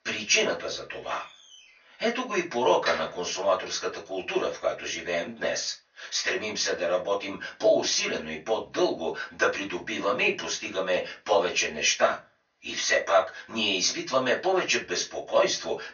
причината за това. Ето го и порока на консуматорската култура, в която живеем днес. Стремим се да работим по-усилено и по-дълго, да придобиваме и постигаме повече неща. И все пак ние изпитваме повече безпокойство,